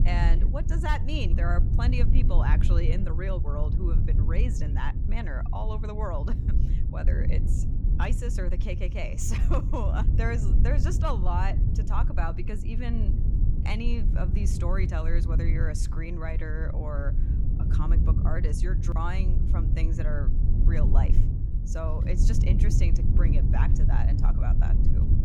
and what does that mean there are plenty of people actually in the real world who have been raised in that manner all over the world whether it's ISIS or the KKK so uh, there's there's just a lot to talk about because even any of these storytellers whether you're a screenwriter or a comic book artist, you're drawing from things that are real life, so it's just interesting to bring it back to that and talk about that too